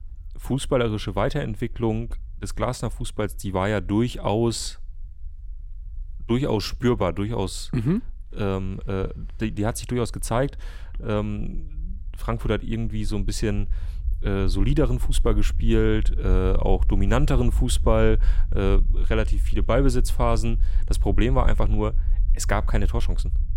fußballerische Weiterentwicklung des Glasner Fußballs, die war ja durchaus durchaus spürbar, durchaus, mhm. ähm, äh, die, die hat sich durchaus gezeigt. Ähm, Frankfurt hat irgendwie so ein bisschen äh, solideren Fußball gespielt, äh, auch dominanteren Fußball, äh, relativ viele Ballbesitzphasen. Das Problem war einfach nur, es gab keine Torchancen.